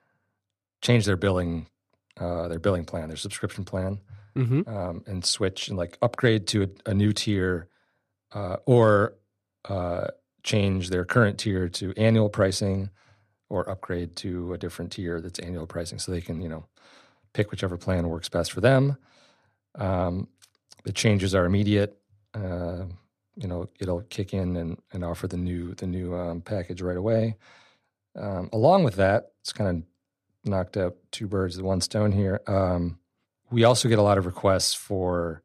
change their billing uh, their billing plan their subscription plan mm-hmm. um, and switch and like upgrade to a, a new tier uh, or uh, change their current tier to annual pricing or upgrade to a different tier that's annual pricing so they can you know pick whichever plan works best for them um, the changes are immediate uh, you know it'll kick in and, and offer the new the new um, package right away um, along with that, it's kind of knocked out two birds with one stone. Here, um, we also get a lot of requests for